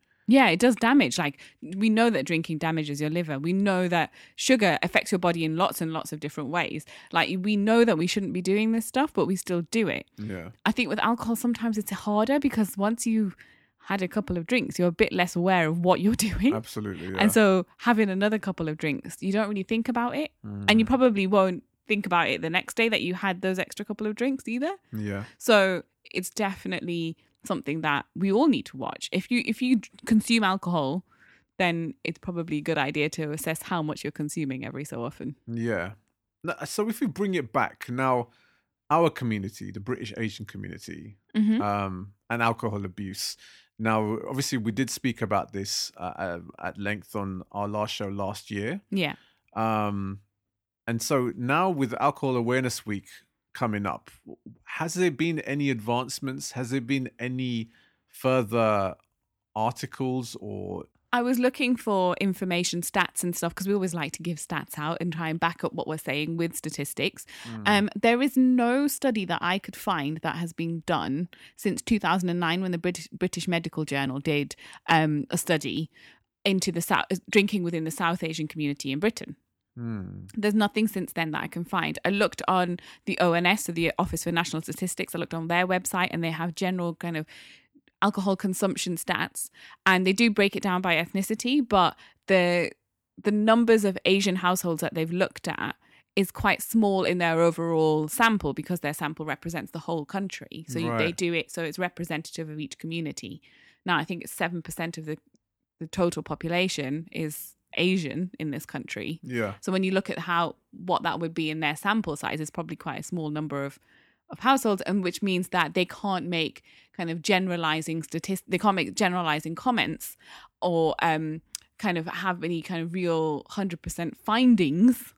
yeah, it does damage. Like we know that drinking damages your liver. We know that sugar affects your body in lots and lots of different ways. Like we know that we shouldn't be doing this stuff, but we still do it. Yeah. I think with alcohol sometimes it's harder because once you had a couple of drinks, you're a bit less aware of what you're doing. Absolutely. Yeah. And so having another couple of drinks, you don't really think about it, mm. and you probably won't think about it the next day that you had those extra couple of drinks either. Yeah. So, it's definitely something that we all need to watch. If you if you consume alcohol, then it's probably a good idea to assess how much you're consuming every so often. Yeah. So if we bring it back, now our community, the British Asian community, mm-hmm. um, and alcohol abuse. Now, obviously we did speak about this uh, at, at length on our last show last year. Yeah. Um and so now with Alcohol Awareness Week, coming up has there been any advancements has there been any further articles or I was looking for information stats and stuff because we always like to give stats out and try and back up what we're saying with statistics mm. um there is no study that i could find that has been done since 2009 when the british, british medical journal did um, a study into the sou- drinking within the south asian community in britain Hmm. There's nothing since then that I can find. I looked on the ONS, so the Office for National Statistics, I looked on their website and they have general kind of alcohol consumption stats and they do break it down by ethnicity. But the the numbers of Asian households that they've looked at is quite small in their overall sample because their sample represents the whole country. So right. you, they do it, so it's representative of each community. Now, I think it's 7% of the the total population is. Asian in this country, yeah. So when you look at how what that would be in their sample size is probably quite a small number of of households, and which means that they can't make kind of generalizing statistics, they can't make generalizing comments or um kind of have any kind of real hundred percent findings.